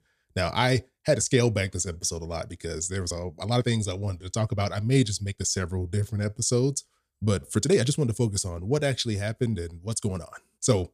Now, I had to scale back this episode a lot because there was a, a lot of things I wanted to talk about. I may just make this several different episodes, but for today I just want to focus on what actually happened and what's going on. So